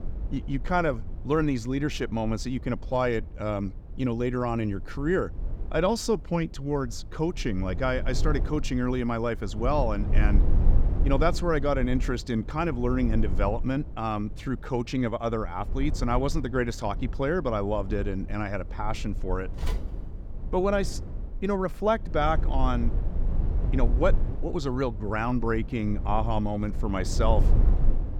you, you kind of learn these leadership moments that you can apply it, um, you know, later on in your career, I'd also point towards coaching. Like I, I, started coaching early in my life as well, and and you know that's where I got an interest in kind of learning and development um, through coaching of other athletes. And I wasn't the greatest hockey player, but I loved it and and I had a passion for it. But when I, you know, reflect back on, you know, what what was a real groundbreaking aha moment for myself,